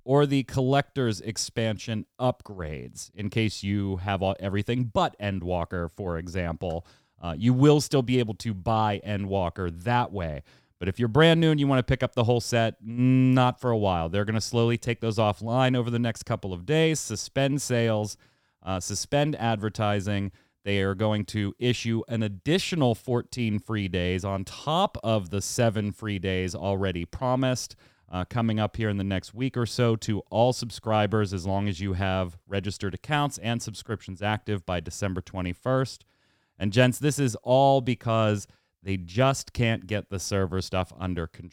or the collector's expansion upgrades in case you have everything but Endwalker, for example. Uh, you will still be able to buy Endwalker that way, but if you're brand new and you want to pick up the whole set, not for a while. They're going to slowly take those offline over the next couple of days. Suspend sales, uh, suspend advertising. They are going to issue an additional 14 free days on top of the seven free days already promised uh, coming up here in the next week or so to all subscribers, as long as you have registered accounts and subscriptions active by December 21st. And, gents, this is all because they just can't get the server stuff under